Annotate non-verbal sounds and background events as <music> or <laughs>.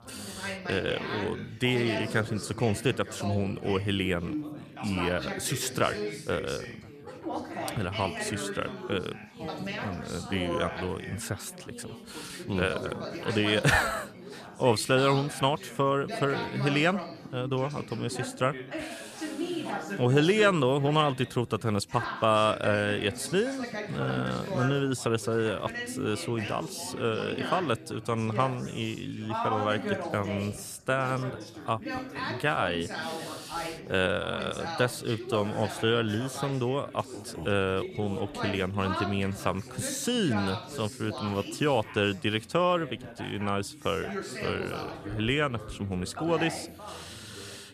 Och det är kanske inte så konstigt eftersom hon och Helen är systrar. Eller halvsystrar. Men det är ju ändå incest. liksom mm. e- Och det <laughs> avslöjar hon snart för, för Helene, då att de är systrar. Och Helen hon har alltid trott att hennes pappa är ett svin. Men nu visar det sig att så inte alls är fallet. Utan han är i själva verket en stand-up guy. Uh, dessutom avslöjar Lisen då att uh, hon och Helen har en gemensam kusin som förutom att vara teaterdirektör, vilket är nice för, för Helen eftersom hon är skådis uh,